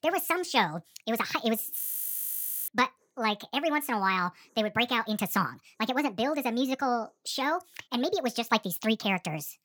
There was some show, it was a high, it was set but. Like every once in a while, they would break out into song, like it wasn't billed as a musical show, and maybe it was just like these three characters